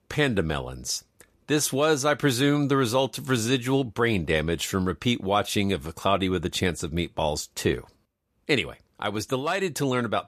pandamelons. This was, I presume, the result of residual brain damage from repeat watching of a cloudy with a chance of meatballs, too. Anyway, I was delighted to learn about